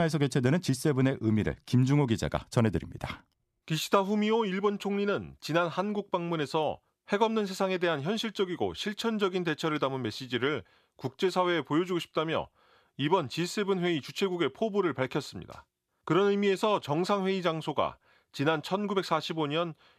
개최되는 G7의 의미를 김중호 기자가 전해드립니다. 기시다 후미오 일본 총리는 지난 한국 방문에서 핵 없는 세상에 대한 현실적이고 실천적인 대처를 담은 메시지를 국제사회에 보여주고 싶다며 이번 G7 회의 주최국의 포부를 밝혔습니다. 그런 의미에서 정상회의 장소가 지난 1945년